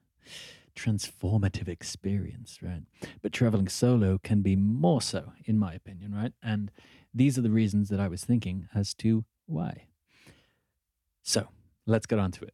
transformative experience right but traveling solo can be more so in my opinion right and these are the reasons that I was thinking as to why So let's get on to